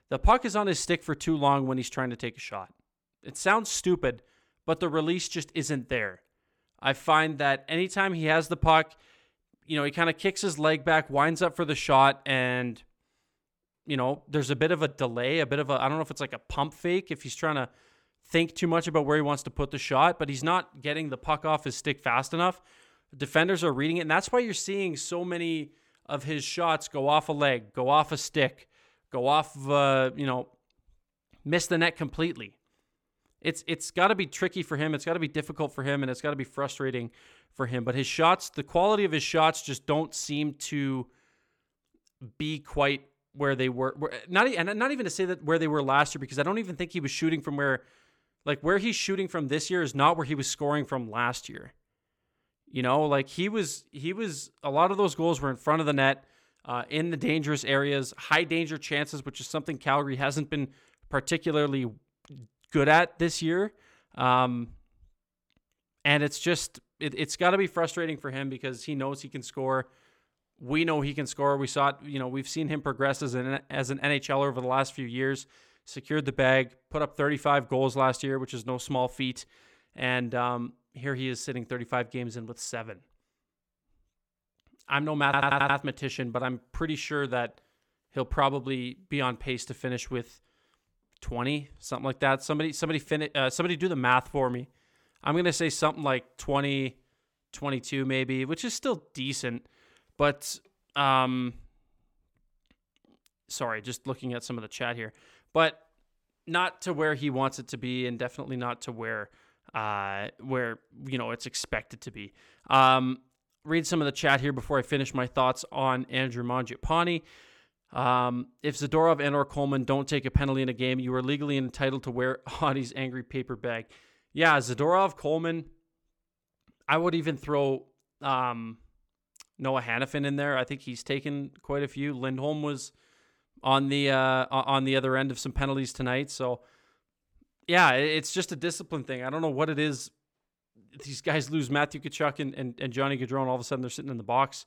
The puck is on his stick for too long when he's trying to take a shot. It sounds stupid, but the release just isn't there. I find that anytime he has the puck, you know, he kind of kicks his leg back, winds up for the shot, and. You know, there's a bit of a delay, a bit of a—I don't know if it's like a pump fake if he's trying to think too much about where he wants to put the shot. But he's not getting the puck off his stick fast enough. Defenders are reading it, and that's why you're seeing so many of his shots go off a leg, go off a stick, go off—uh—you know, miss the net completely. It's—it's got to be tricky for him. It's got to be difficult for him, and it's got to be frustrating for him. But his shots, the quality of his shots, just don't seem to be quite where they were where, not and not even to say that where they were last year because I don't even think he was shooting from where like where he's shooting from this year is not where he was scoring from last year you know like he was he was a lot of those goals were in front of the net uh in the dangerous areas high danger chances which is something Calgary hasn't been particularly good at this year um and it's just it, it's got to be frustrating for him because he knows he can score we know he can score. We saw it, you know, we've seen him progress as an, as an NHL over the last few years. Secured the bag, put up 35 goals last year, which is no small feat. And um, here he is sitting 35 games in with seven. I'm no mathematician, but I'm pretty sure that he'll probably be on pace to finish with 20, something like that. Somebody, somebody, finish, uh, somebody do the math for me. I'm going to say something like 20, 22, maybe, which is still decent. But, Um, sorry, just looking at some of the chat here, but not to where he wants it to be, and definitely not to where, uh, where you know it's expected to be. Um, read some of the chat here before I finish my thoughts on Andrew Monjut Um, if Zadorov and or Coleman don't take a penalty in a game, you are legally entitled to wear Hani's angry paper bag. Yeah, Zadorov Coleman, I would even throw um. Noah Hannafin in there. I think he's taken quite a few. Lindholm was on the uh, on the other end of some penalties tonight. So, yeah, it's just a discipline thing. I don't know what it is these guys lose Matthew Kachuk and, and, and Johnny Gaudron. All of a sudden, they're sitting in the box